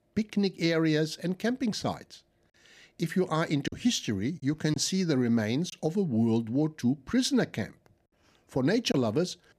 picnic areas and camping sites if you are into history you can see the remains of a world war ii prisoner camp for nature lovers.